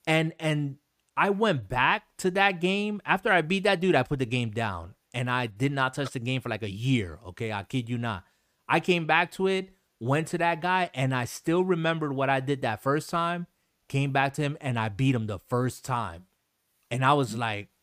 and and i went back to that game after i beat that dude i put the game down and i did not touch the game for like a year okay i kid you not i came back to it went to that guy and i still remembered what i did that first time came back to him and i beat him the first time and i was like